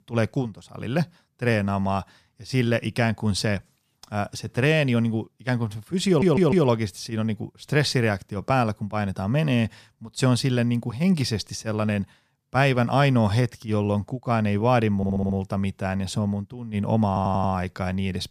tulee kuntosalille treenaamaan ja sille ikään kuin se, ää, se treeni on niin kuin, ikään kuin fysiologisesti siinä on niin kuin stressireaktio päällä, kun painetaan menee, mutta se on sille niin kuin henkisesti sellainen päivän ainoa hetki, jolloin kukaan ei vaadi multa mitään ja se on mun tunnin oma aika ja niin